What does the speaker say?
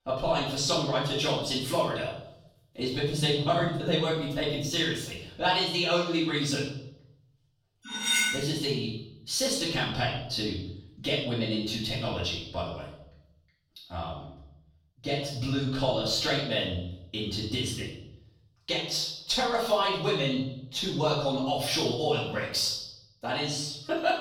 applying for songwriter jobs in Florida is because they worry that they won't be taken seriously. That is the only reason. This is the sister campaign to get women into technology, by the way. Um get blue collar straight men into Disney. Get terrified women to work on offshore oil rigs. That is.